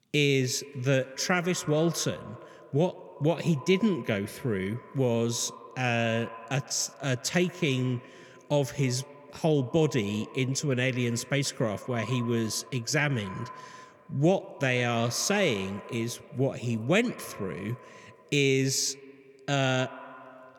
is that Travis Walton what what he didn't go through was uh a, t- a taking of his whole body into an alien spacecraft where he was examined. What they are saying is what he went through is uh